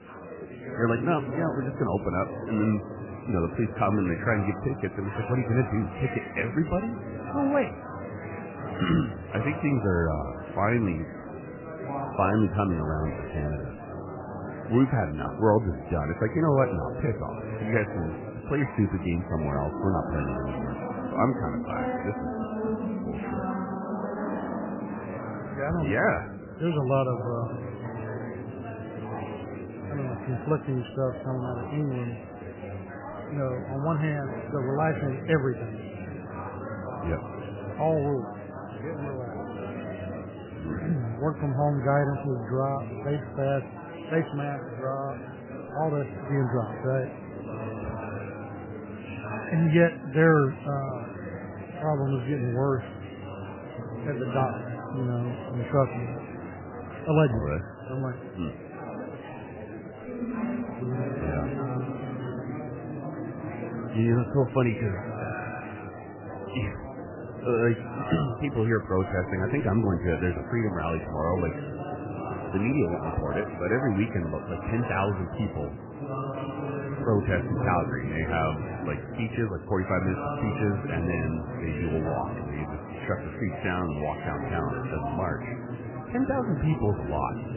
They're like, no, yeah, we're just gonna open up, and then you know the police come and they try and give tickets, and it's like, what are you gonna do? Ticket everybody? Go away. I think things are uh, finally, finally coming around for Canada. We've had enough. We're all just done. It's like, you know what? No, piss off. You guys can play your stupid game somewhere else. We're not playing it anymore. So I'm kind of glad because this is just like bullshit. Yeah, I don't, yeah. There's a lot of uh I don't know conflicting stuff coming out of England. You know, on one hand, they're relaxing everything. Yep. All rules just getting relaxed. Mm-hmm. Work from home guidances drop. Face fast face mask drop. All that's being dropped. Right. Yep. And yet their uh, problem is getting worse at the docks, you know, and trucking, allegedly. Oh, really? I'm like, hmm. well, which is it? Which is it? Yeah. You, you know, it's so funny because, uh, yeah, like, people here are protesting. I think I'm going to. There's a freedom rally tomorrow. Like, the media won't report it, but every weekend about, like, 10,000 people Protest in Calgary, and they have like speeches, like 45 minutes of speeches, and then they do a walk and they just shut the streets down and walk downtown as a march. 10,000 people is a lot.